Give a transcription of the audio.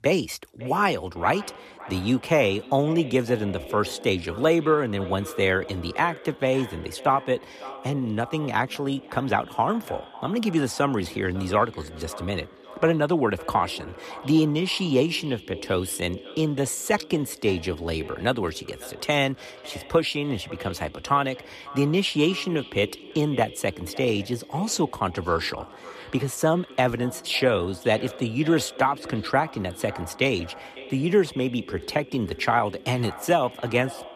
based. Wild, right? The UK only gives it in the first stage of labor, and then once they're in the active phase, then they stop it, and nothing actually comes out harmful. I'm going to give you the summaries here in these articles in just a minute. But another word of caution, the initiation of pitocin in the second stage of labor. In other words, she gets to 10, she's pushing and she becomes hypotonic. The initiation of pit in that second stage is also controversial because some evidence shows that if the uterus stops contracting at second stage, the uterus may be protecting the child and itself against